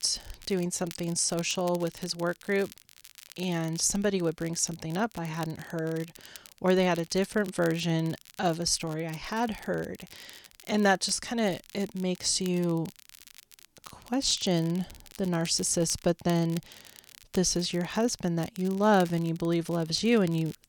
doing something social with his work group and somebody would bring something up I hadn't heard or they had a different version of a story I had heard and that just kind of it makes you question the narcissist but then this is your husband that you love and you believe loves you, and you